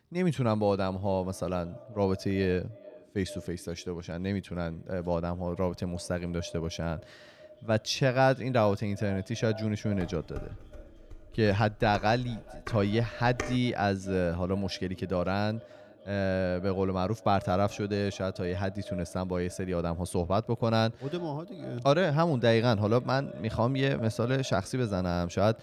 نمیتونن با آدم ها مثلا رابطه فیس تو فیس داشته باشن نمیتونن با آدم ها رابطه مستقیم داشته باشن و چقدر این رابطه اینترنتی شاید جونشون رو نجات داده که حداقل تا یه حدی از حالا مشکلی که دارن به قول معروف برطرف شده شاید تا یه حدی تونستن با یه سری آدم ها صحبت بکنن ماها دیگه. آره همون دقیقا حالا من میخوام یه مثال شخصی بزنم شاید